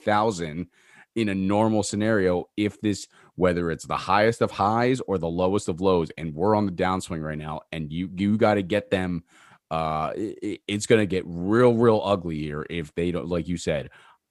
thousand in a normal scenario. If this whether it's the highest of highs or the lowest of lows, and we're on the downswing right now, and you you got to get them. Uh, it, it's gonna get real, real ugly here if they don't. Like you said,